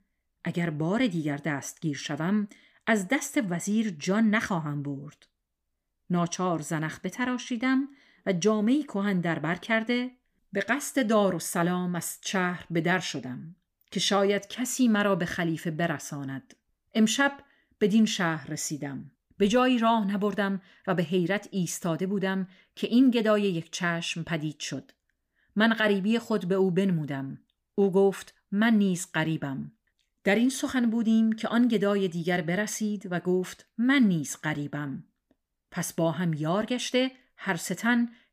اگر بار دیگر دستگیر شوم از دست وزیر جان نخواهم برد ناچار زنخ بتراشیدم و جامعی کهن در بر کرده به قصد دار و سلام از شهر به شدم که شاید کسی مرا به خلیفه برساند امشب به دین شهر رسیدم به جایی راه نبردم و به حیرت ایستاده بودم که این گدای یک چشم پدید شد من غریبی خود به او بنمودم او گفت من نیز قریبم در این سخن بودیم که آن گدای دیگر برسید و گفت من نیز غریبم. پس با هم یار گشته هر ستن